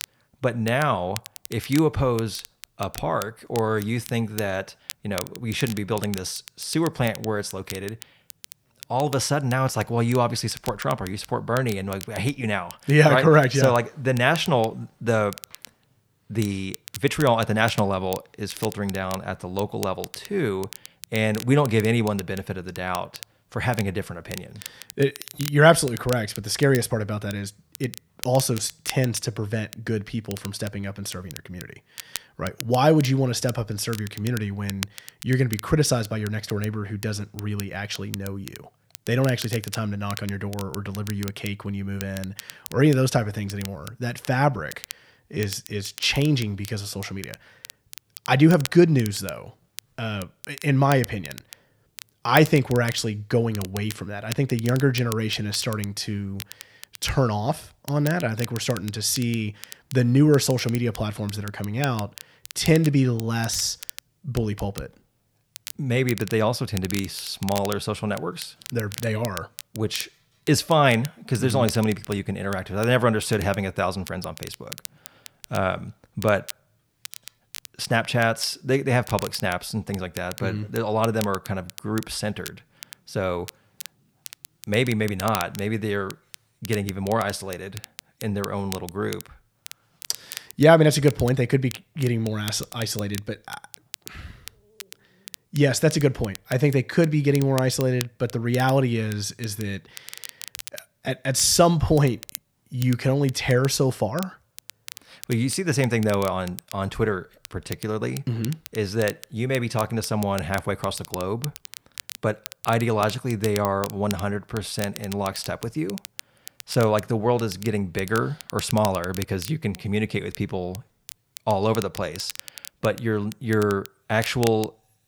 But now, if you oppose a park or you think that, you know, we shouldn't be building this sewer plant where it's located all of a sudden now it's like well you obviously support trump or you support bernie and like i hate you now yeah right? correct yeah. so like the national the the vitriol at the national level is filtering down at the local level too and we don't give anyone the benefit of the doubt for having a different opinion it, you're absolutely correct but the scariest part about that is it also tends to prevent good people from stepping up and serving their community right why would you want to step up and serve your community when you're going to be criticized by your next door neighbor who doesn't really actually know you they don't actually take the time to knock on your door or deliver you a cake when you move in, or any of those type of things anymore. That fabric is is changing because of social media. I do have good news though. Uh, in my opinion, I think we're actually going away from that. I think the younger generation is starting to turn off on that. I think we're starting to see the newer social media platforms that are coming out tend to be less bully pulpit maybe but they also tend to be smaller social networks they they are which is fine cuz there's mm-hmm. only so many people you can interact with i never understood having a thousand friends on facebook um, but snapchats they they have public snaps and things like that but mm-hmm. a lot of them are kind of group centered so maybe maybe not maybe they're getting even more isolated in their own little group yeah i mean that's a good point they could be getting more as- isolated but I- Yes, that's a good point. I think they could be getting more isolated, but the reality is is that at, at some point you can only tear so far. Well, you see the same thing though on on Twitter particularly mm-hmm. is that you may be talking to someone halfway across the globe, but ideologically they are 100% in lockstep with you. So like the world is getting bigger or smaller because you can communicate with people all over the place, but your your actual